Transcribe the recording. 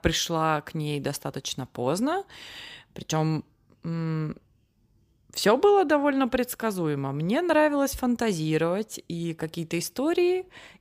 пришла к ней достаточно поздно. Причем м- все было довольно предсказуемо. Мне нравилось фантазировать и какие-то истории.